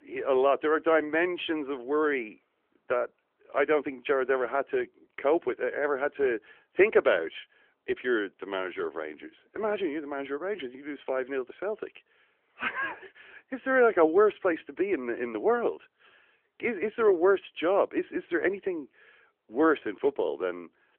A lot. There are dimensions of worry that. I don't think gerard's ever had to cope with, ever had to think about. If you're the manager of Rangers, imagine you're the manager of Rangers. You lose five 0 to Celtic. is there like a worse place to be in the in the world? Is is there a worse job? Is is there anything worse in football than